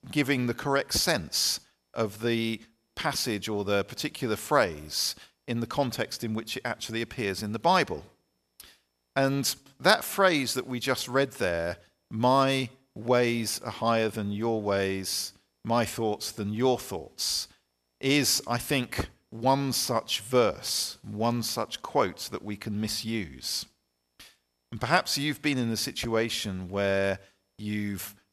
giving the correct sense of the passage or the particular phrase in the context in which it actually appears in the Bible. And that phrase that we just read there. My ways are higher than your ways, my thoughts than your thoughts, is, I think, one such verse, one such quote that we can misuse. And perhaps you've been in a situation where you've